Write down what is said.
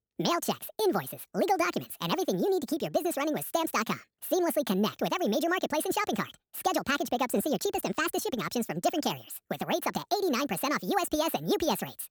Mail checks, invoices, legal documents, and everything you need to keep your business running with Stamps.com seamlessly connect with every major marketplace and shopping cart. Schedule package pickups and see your cheapest and fastest shipping options from different carriers, with rates up to 89% off USPS and UPS rates.